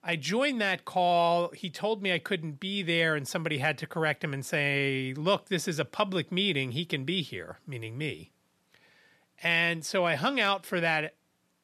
I joined that call. He told me I couldn't be there, and somebody had to correct him and say, Look, this is a public meeting. He can be here, meaning me. And so I hung out for that